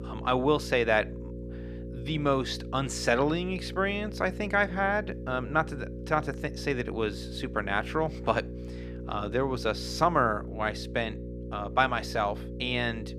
Um, I will say that the most unsettling experience I think I've had, um, not to, th- not to th- say that it was supernatural, but. Uh, there was a summer where I spent uh, by myself and